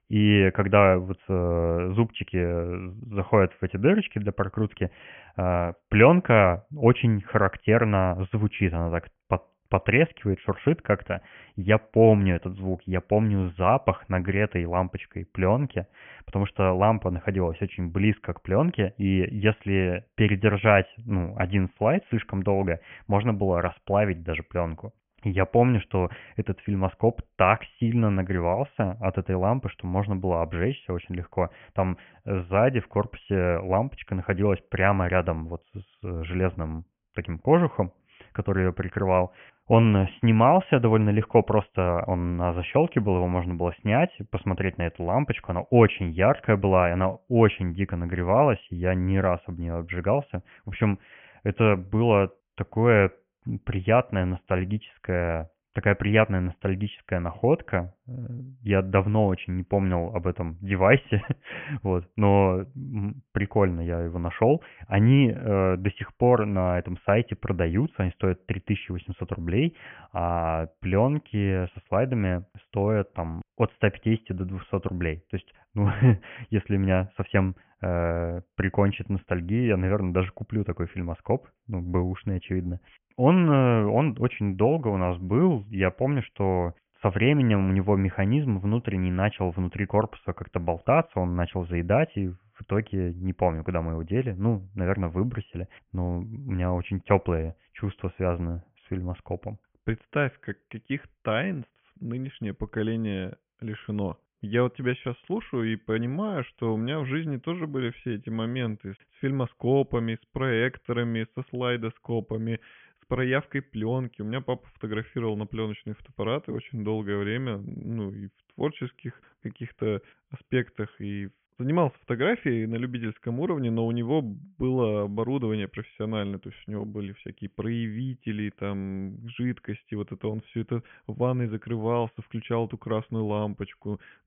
И когда вот зубчики заходят в эти дырочки для прокрутки, пленка очень характерно звучит. Она так под потрескивает, шуршит как-то. Я помню этот звук, я помню запах нагретой лампочкой пленки, потому что лампа находилась очень близко к пленке, и если передержать ну, один слайд слишком долго, можно было расплавить даже пленку. Я помню, что этот фильмоскоп так сильно нагревался от этой лампы, что можно было обжечься очень легко. Там сзади в корпусе лампочка находилась прямо рядом вот с железным таким кожухом, который ее прикрывал. Он снимался довольно легко, просто он на защелке был, его можно было снять, посмотреть на эту лампочку. Она очень яркая была, и она очень дико нагревалась, и я не раз об нее обжигался. В общем, это было такое приятное, ностальгическое Такая приятная ностальгическая находка. Я давно очень не помнил об этом девайсе, вот, но прикольно я его нашел. Они э, до сих пор на этом сайте продаются. Они стоят 3800 рублей, а пленки со слайдами стоят там, от 150 до 200 рублей. То есть, ну, если меня совсем э, прикончит ностальгия, я, наверное, даже куплю такой фильмоскоп, ну, бэушный, очевидно. Он, он очень долго у нас был, я помню, что со временем у него механизм внутренний начал внутри корпуса как-то болтаться, он начал заедать, и в итоге, не помню, когда мы его дели, ну, наверное, выбросили, но у меня очень теплое чувство связано с фильмоскопом. Представь, каких таинств нынешнее поколение лишено? Я вот тебя сейчас слушаю и понимаю, что у меня в жизни тоже были все эти моменты с фильмоскопами, с проекторами, со слайдоскопами, с проявкой пленки. У меня папа фотографировал на пленочные фотоаппараты очень долгое время, ну и в творческих каких-то аспектах, и в Занимался фотографией на любительском уровне, но у него было оборудование профессиональное. То есть у него были всякие проявители там жидкости. Вот это он все это в ванной закрывался, включал эту красную лампочку,